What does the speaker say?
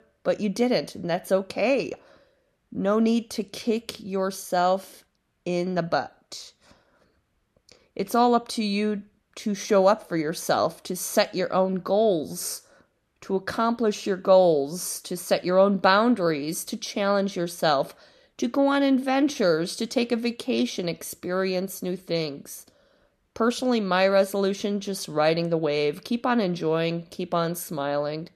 but you didn't. And that's okay. No need to kick yourself in the butt. It's all up to you to show up for yourself, to set your own goals, to accomplish your goals, to set your own boundaries, to challenge yourself, to go on adventures, to take a vacation, experience new things. Personally, my resolution just riding the wave. Keep on enjoying, keep on smiling.